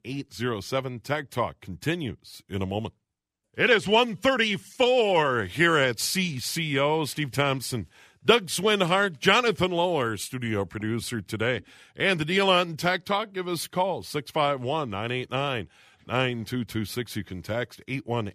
Tech Talk continues in a moment. It one thirty-four here at CCO. Steve Thompson, Doug Swinhart, Jonathan Lower, studio producer today. And the to deal on Tech Talk, give us a call, 651-989-9226. You can text